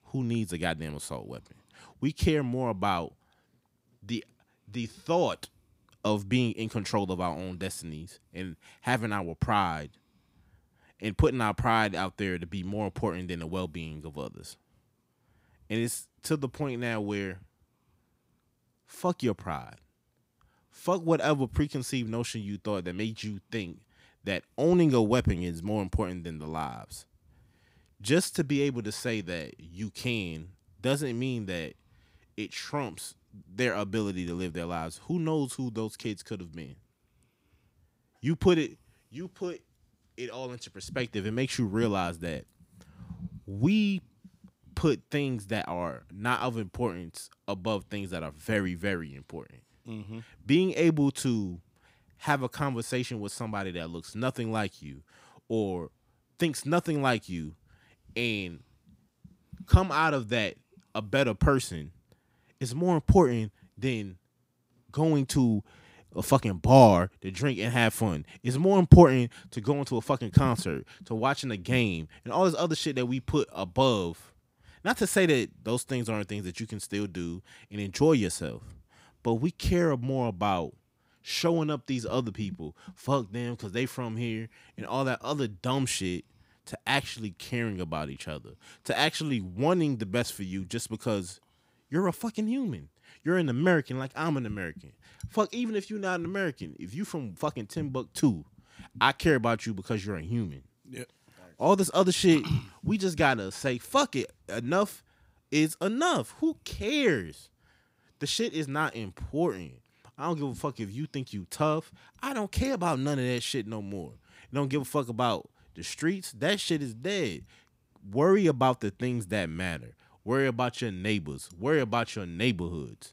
who needs a goddamn assault weapon we care more about the the thought of being in control of our own destinies and having our pride and putting our pride out there to be more important than the well being of others. And it's to the point now where fuck your pride. Fuck whatever preconceived notion you thought that made you think that owning a weapon is more important than the lives. Just to be able to say that you can doesn't mean that it trumps their ability to live their lives who knows who those kids could have been you put it you put it all into perspective it makes you realize that we put things that are not of importance above things that are very very important mm-hmm. being able to have a conversation with somebody that looks nothing like you or thinks nothing like you and come out of that a better person it's more important than going to a fucking bar to drink and have fun it's more important to go into a fucking concert to watching a game and all this other shit that we put above not to say that those things aren't things that you can still do and enjoy yourself but we care more about showing up these other people fuck them because they from here and all that other dumb shit to actually caring about each other to actually wanting the best for you just because you're a fucking human. You're an American like I'm an American. Fuck, even if you're not an American, if you are from fucking Timbuktu, I care about you because you're a human. Yep. All this other shit, we just got to say, fuck it. Enough is enough. Who cares? The shit is not important. I don't give a fuck if you think you tough. I don't care about none of that shit no more. I don't give a fuck about the streets. That shit is dead. Worry about the things that matter. Worry about your neighbors. Worry about your neighborhoods.